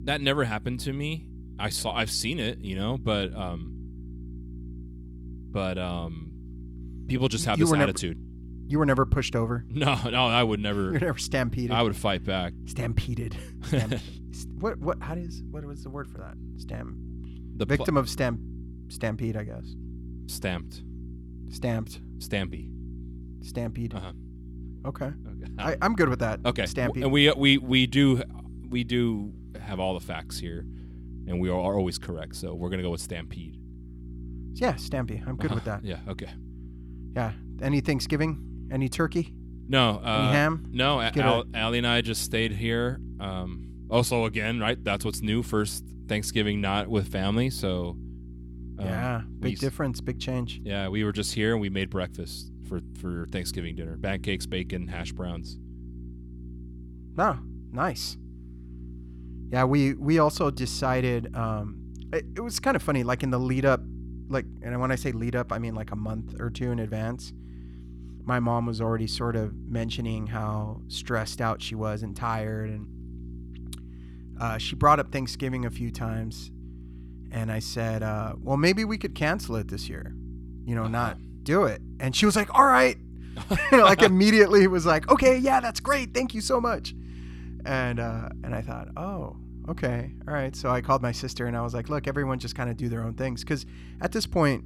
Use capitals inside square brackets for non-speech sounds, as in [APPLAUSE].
that never happened to me. I saw, I've seen it, you know. But um, but um, people just have you, you this were attitude. Never, you were never pushed over. No, no, I would never. [LAUGHS] you never stampeded. I would fight back. Stampeded. Stamped. [LAUGHS] what? What? how does, what is What was the word for that? Stamp. The victim pl- of stamp. Stampede, I guess. Stamped, stamped, stampy, stampede. Uh-huh. Okay, okay. I, I'm good with that. Okay, stampy, and we we we do we do have all the facts here, and we are always correct. So we're gonna go with stampede. Yeah, stampy. I'm good uh-huh. with that. Yeah. Okay. Yeah. Any Thanksgiving, any turkey? No. Uh, any ham. No. Al, Ali and I just stayed here. Um, also, again, right? That's what's new. First Thanksgiving, not with family. So. Yeah, um, big we, difference, big change. Yeah, we were just here and we made breakfast for for Thanksgiving dinner: pancakes, bacon, hash browns. No, ah, nice. Yeah, we we also decided. um it, it was kind of funny, like in the lead up, like and when I say lead up, I mean like a month or two in advance. My mom was already sort of mentioning how stressed out she was and tired, and uh, she brought up Thanksgiving a few times. And I said, uh, "Well, maybe we could cancel it this year, you know, uh-huh. not do it." And she was like, "All right," [LAUGHS] [LAUGHS] like immediately was like, "Okay, yeah, that's great. Thank you so much." And uh, and I thought, "Oh, okay, all right." So I called my sister and I was like, "Look, everyone just kind of do their own things," because at this point,